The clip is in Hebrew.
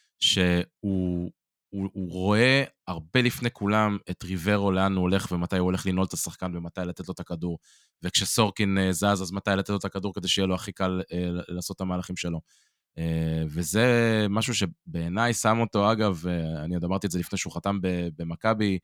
שהוא הוא, הוא רואה הרבה לפני כולם את ריברו לאן הוא הולך ומתי הוא הולך לנעול את השחקן ומתי לתת לו את הכדור, וכשסורקין זז אז מתי לתת לו את הכדור כדי שיהיה לו הכי קל לעשות את המהלכים שלו. וזה משהו שבעיניי שם אותו, אגב, אני עוד אמרתי את זה לפני שהוא חתם במכבי,